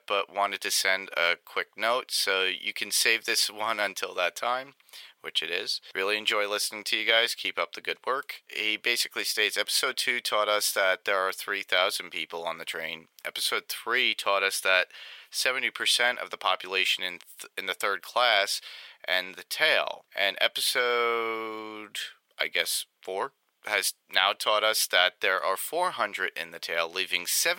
but wanted to send a quick note so you can save this one until that time which it is really enjoy listening to you guys keep up the good work he basically states episode 2 taught us that there are 3000 people on the train episode 3 taught us that 70% of the population in th- in the third class and the tail and episode i guess 4 has now taught us that there are 400 in the tail, leaving